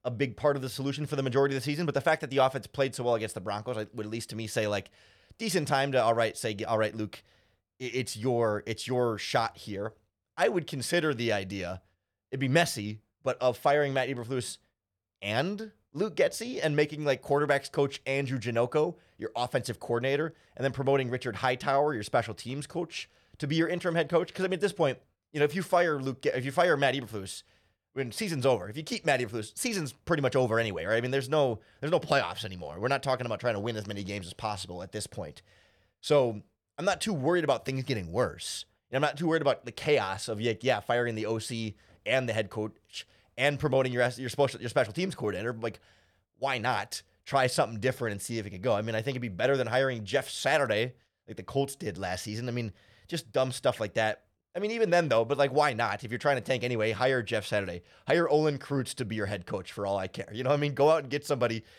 a big part of the solution for the majority of the season. But the fact that the offense played so well against the Broncos would at least to me say like decent time to all right say all right Luke, it's your it's your shot here. I would consider the idea. It'd be messy, but of firing Matt Eberflus and Luke Getzey and making like quarterbacks coach Andrew Janoco your offensive coordinator, and then promoting Richard Hightower your special teams coach to be your interim head coach. Because I mean, at this point, you know, if you fire Luke, Ge- if you fire Matt Eberflus when season's over, if you keep Matt Eberflus, season's pretty much over anyway. Right? I mean, there's no there's no playoffs anymore. We're not talking about trying to win as many games as possible at this point. So I'm not too worried about things getting worse. I'm not too worried about the chaos of yeah, firing the OC and the head coach. And promoting your your special your special teams coordinator, like why not try something different and see if it could go? I mean, I think it'd be better than hiring Jeff Saturday, like the Colts did last season. I mean, just dumb stuff like that. I mean, even then though, but like why not? If you're trying to tank anyway, hire Jeff Saturday, hire Olin Kreutz to be your head coach for all I care. You know, what I mean, go out and get somebody.